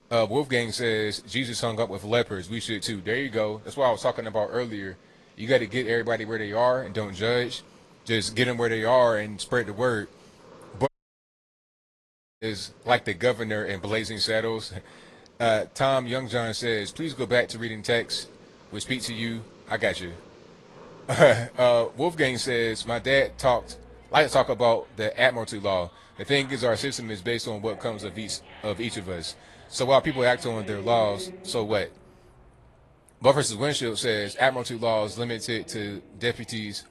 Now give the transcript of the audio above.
uh, Wolfgang says Jesus hung up with lepers, we should too. There you go. That's what I was talking about earlier. You got to get everybody where they are, and don't judge. Just get them where they are and spread the word. But is like the governor in blazing saddles. Uh, Tom Young John says please go back to reading texts. We speak to you. I got you. Uh, Wolfgang says my dad talked like to talk about the admiralty law. The thing is our system is based on what comes of each of each of us. So while people act on their laws, so what? Well versus Winshield says Admiralty law is limited to deputies